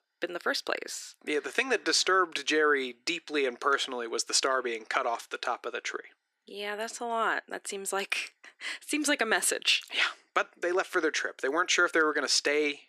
in the first place. Yeah, the thing that disturbed Jerry deeply and personally was the star being cut off the top of the tree. Yeah, that's a lot. That seems like seems like a message. Yeah, but they left for their trip. They weren't sure if they were going to stay